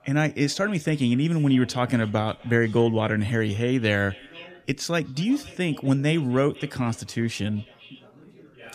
And I, it started me thinking. And even when you were talking about Barry Goldwater and Harry Hay there, it's like, do you think when they wrote the Constitution,